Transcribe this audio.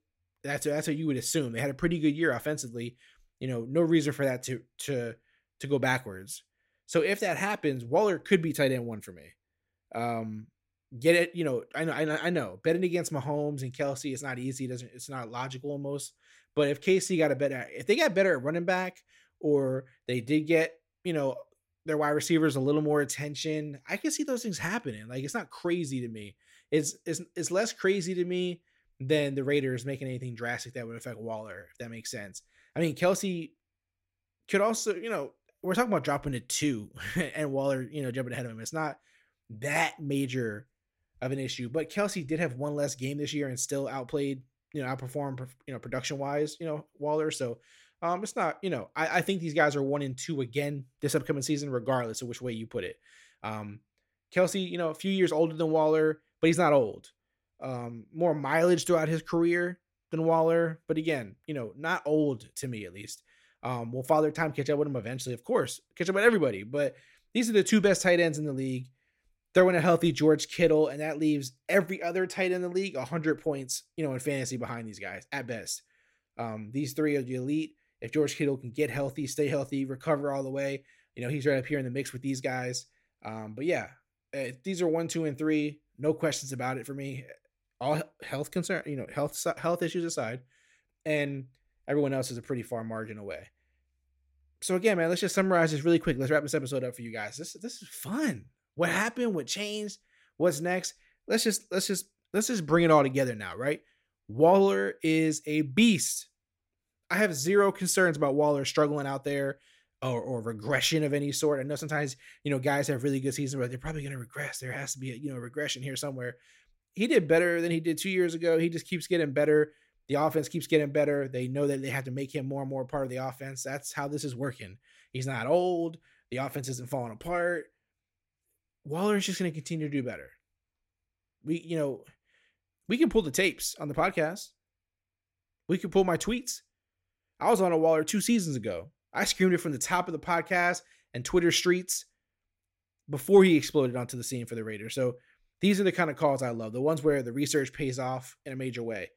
That's what, that's what you would assume. They had a pretty good year offensively. You know, no reason for that to to to go backwards. So if that happens, Waller could be tight end one for me. Um Get it? You know, I know, I know, I know. betting against Mahomes and Kelsey is not easy. Doesn't it's not logical almost. But if KC got a better, if they got better at running back or they did get, you know, their wide receivers a little more attention, I can see those things happening. Like it's not crazy to me. It's it's it's less crazy to me than the Raiders making anything drastic that would affect Waller, if that makes sense. I mean, Kelsey could also, you know, we're talking about dropping to two and Waller, you know, jumping ahead of him. It's not that major of an issue. But Kelsey did have one less game this year and still outplayed. You know, outperform you know, production wise, you know, Waller. So um it's not, you know, I, I think these guys are one and two again this upcoming season, regardless of which way you put it. Um Kelsey, you know, a few years older than Waller, but he's not old. Um more mileage throughout his career than Waller, but again, you know, not old to me at least. Um will Father Time catch up with him eventually, of course, catch up with everybody, but these are the two best tight ends in the league. Throwing a healthy George Kittle, and that leaves every other tight in the league hundred points, you know, in fantasy behind these guys at best. Um, These three are the elite. If George Kittle can get healthy, stay healthy, recover all the way, you know, he's right up here in the mix with these guys. Um, But yeah, these are one, two, and three. No questions about it for me. All health concern, you know, health health issues aside, and everyone else is a pretty far margin away. So again, man, let's just summarize this really quick. Let's wrap this episode up for you guys. This this is fun what happened What changed? what's next let's just let's just let's just bring it all together now right waller is a beast i have zero concerns about waller struggling out there or, or regression of any sort i know sometimes you know guys have really good seasons but they're probably going to regress there has to be a you know a regression here somewhere he did better than he did two years ago he just keeps getting better the offense keeps getting better they know that they have to make him more and more part of the offense that's how this is working he's not old the offense isn't falling apart Waller is just gonna to continue to do better. We you know, we can pull the tapes on the podcast. We can pull my tweets. I was on a Waller two seasons ago. I screamed it from the top of the podcast and Twitter streets before he exploded onto the scene for the Raiders. So these are the kind of calls I love. The ones where the research pays off in a major way.